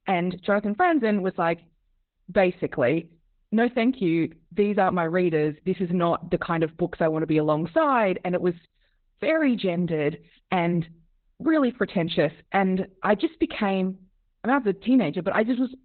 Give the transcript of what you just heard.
and Jonathan Franzen was like, basically, no, thank you. These aren't my readers. This is not the kind of books I want to be alongside. And it was very gendered and really pretentious and I just became I mean I was a teenager but I just was